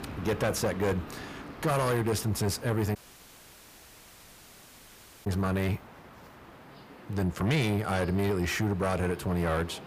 Get that set good. Got all your distances, everything's money. Then for me, I'd immediately shoot a broadhead at 20 yards